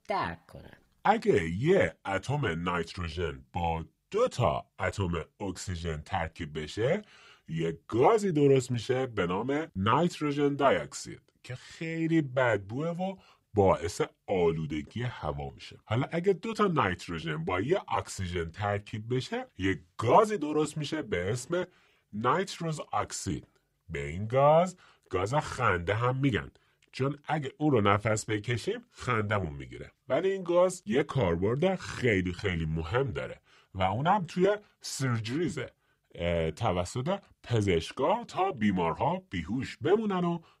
درک کنن اگه یه اتم نیتروژن با دو تا اتم اکسیژن ترکیب بشه یه گازی درست میشه به نام نیتروژن دیکسید که خیلی بدبوه و، باعث آلودگی هوا میشه حالا اگه دو تا نایتروژن با یه اکسیژن ترکیب بشه یه گازی درست میشه به اسم نایتروز اکسید به این گاز گاز خنده هم میگن چون اگه اون رو نفس بکشیم خندمون میگیره ولی این گاز یه کاربرد خیلی خیلی مهم داره و اون هم توی سرجریزه توسط پزشکا تا بیمارها بیهوش بمونن و